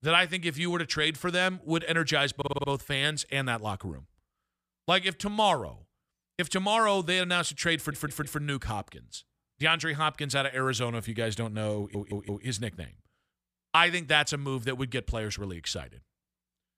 that I think if you were to trade for them would energize both fans and that locker room. Like if tomorrow, if tomorrow they announced a trade for Nuke Hopkins, DeAndre Hopkins out of Arizona, if you guys don't know his nickname, I think that's a move that would get players really excited.